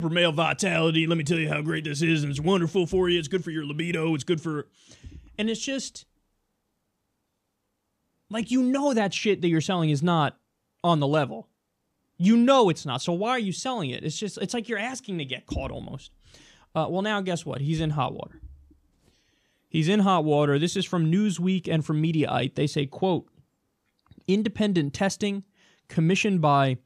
Male Vitality. Let me tell you how great this is, and it's wonderful for you. It's good for your libido. It's good for, and it's just like you know that shit that you're selling is not on the level. You know it's not. So why are you selling it? It's just it's like you're asking to get caught almost. Uh, well, now guess what? He's in hot water. He's in hot water. This is from Newsweek and from Mediaite. They say, quote, independent testing commissioned by.